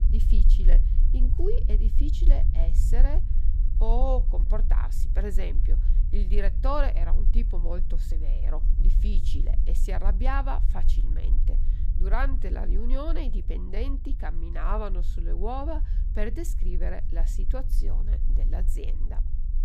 difficile, in cui è difficile essere o comportarsi. Per esempio, il direttore era un tipo molto severo, difficile e si arrabbiava facilmente. Durante la riunione, i dipendenti camminavano sulle uova per descrivere la situazione dell'azienda.